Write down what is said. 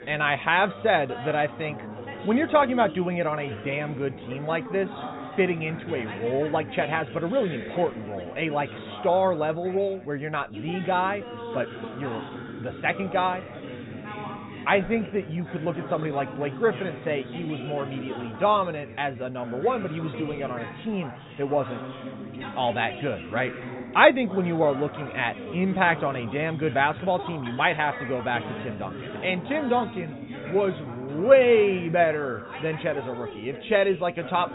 And I have said that I think when you're talking about doing it on a damn good team like this, fitting into a role like Chet has, but a really important role, a like star level role where you're not the guy, but you're the second guy. I think that you could look at somebody like Blake Griffin and say he was more immediately dominant as a number one, but he was doing it on a team that wasn't all that good, right? I think when you are looking at impact on a damn good basketball team, you might have to go back to Tim Duncan. And Tim Duncan was way better than Chet as a rookie. If Chet is like a top